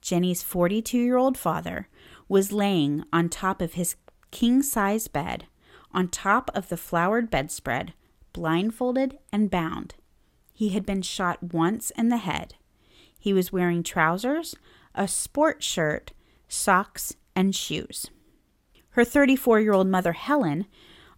Jenny's 42-year-old father, was laying on top of his king-size bed, on top of the flowered bedspread, blindfolded and bound. He had been shot once in the head. He was wearing trousers, a sport shirt, socks, and shoes. Her thirty four year old mother, Helen,